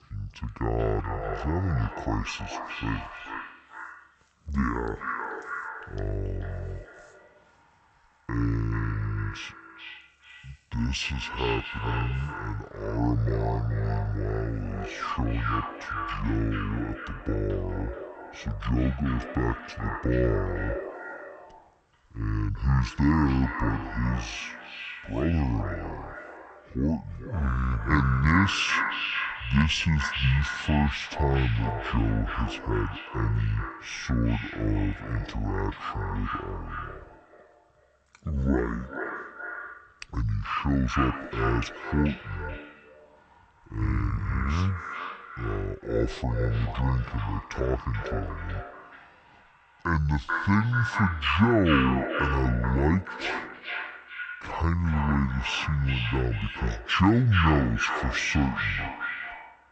to God, and he's having a crisis of faith. Yeah. Um, and this is happening, and Aramon, meanwhile, is showing up to Joe at the bar. So Joe goes back to the bar, and who's there but his brother-in-law, Horton. Mm-hmm. And this, this is the first time that Joe has had any sort of interaction with Aramon. Right and he shows up as horton and mm-hmm. he's, uh, offering him a drink and like talking to him and and the thing for joe and i liked kind of the way the scene went down because joe knows for certain